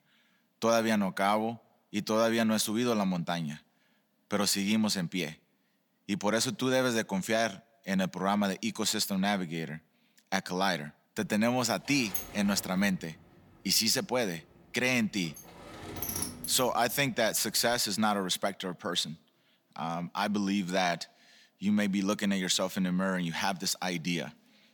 Todavía no acabo y todavía no he subido la montaña, pero seguimos en pie. Y por eso tú debes de confiar en el programa de Ecosystem Navigator, a Collider. Te tenemos a ti en nuestra mente. Y si se puede, cree en ti. So I think that success is not a respect to a person. Um, I believe that you may be looking at yourself in the mirror and you have this idea.